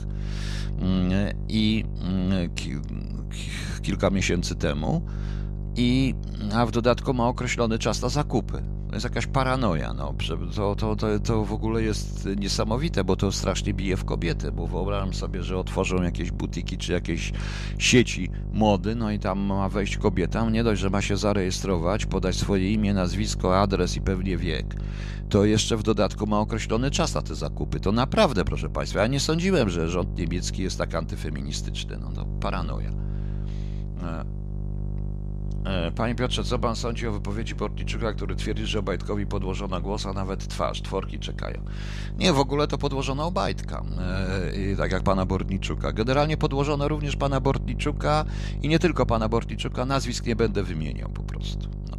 i ki, kilka miesięcy temu i a w dodatku ma określony czas na zakupy. To jest jakaś paranoja. No, to, to, to, to w ogóle jest niesamowite, bo to strasznie bije w kobietę, bo wyobrażam sobie, że otworzą jakieś butiki czy jakieś sieci mody no i tam ma wejść kobieta, nie dość, że ma się zarejestrować, podać swoje imię, nazwisko, adres i pewnie wiek, to jeszcze w dodatku ma określony czas na te zakupy. To naprawdę, proszę Państwa, ja nie sądziłem, że rząd niemiecki jest tak antyfeministyczny. No to paranoja. Panie Piotrze, co pan sądzi o wypowiedzi Bortniczka, który twierdzi, że obajtkowi podłożono głos, a nawet twarz, tworki czekają? Nie, w ogóle to podłożono obajtka, tak jak pana Bortniczka. Generalnie podłożono również pana Bortniczka i nie tylko pana Bortniczka, nazwisk nie będę wymieniał po prostu.